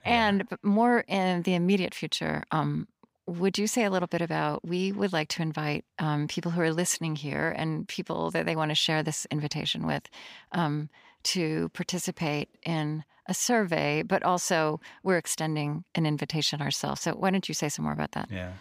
and yeah. but more in the immediate future. Um, would you say a little bit about? We would like to invite um, people who are listening here and people that they want to share this invitation with um, to participate in a survey, but also we're extending an invitation ourselves. So why don't you say some more about that? Yeah.